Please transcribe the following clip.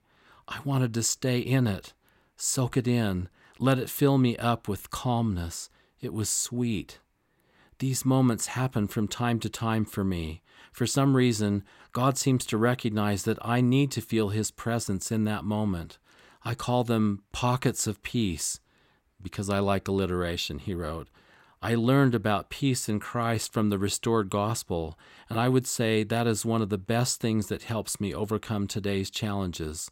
I wanted to stay in it, soak it in, let it fill me up with calmness. It was sweet. These moments happen from time to time for me. For some reason, God seems to recognize that I need to feel His presence in that moment. I call them pockets of peace because I like alliteration, he wrote. I learned about peace in Christ from the restored gospel, and I would say that is one of the best things that helps me overcome today's challenges,